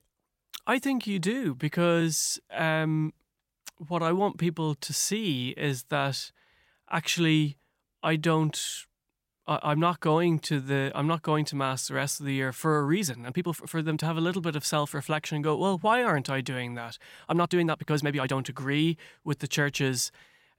I think you do, because. Um, what I want people to see is that, actually, I don't. I, I'm not going to the. I'm not going to mass the rest of the year for a reason. And people, for, for them to have a little bit of self reflection and go, well, why aren't I doing that? I'm not doing that because maybe I don't agree with the church's